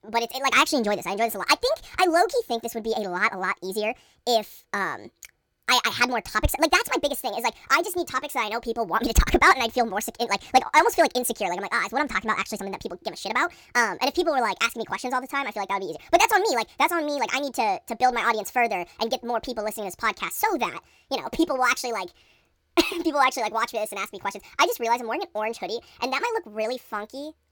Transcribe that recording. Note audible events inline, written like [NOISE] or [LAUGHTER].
but it's it like i actually enjoy this i enjoy this a lot i think i low-key think this would be a lot a lot easier if um I, I had more topics like that's my biggest thing is like I just need topics that I know people want me to talk about and I'd feel more sec- in, like like I almost feel like insecure like I'm like ah oh, is what I'm talking about actually something that people give a shit about um and if people were like asking me questions all the time I feel like that would be easier but that's on me like that's on me like I need to to build my audience further and get more people listening to this podcast so that you know people will actually like [LAUGHS] people actually like watch this and ask me questions i just realized i'm wearing an orange hoodie and that might look really funky